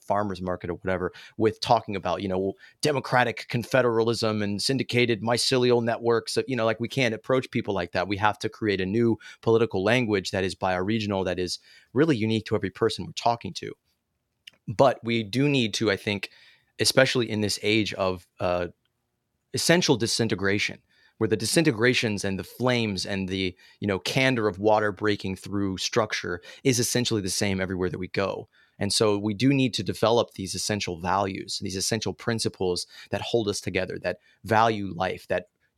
farmer's market or whatever, with talking about, you know, democratic confederalism and syndicated mycelial networks, so, you know, like we can't approach people like that. We have to create a new political language that is bioregional, that is really unique to every person we're talking to. But we do need to, I think, especially in this age of uh, essential disintegration. Where the disintegrations and the flames and the you know candor of water breaking through structure is essentially the same everywhere that we go, and so we do need to develop these essential values, these essential principles that hold us together, that value life, that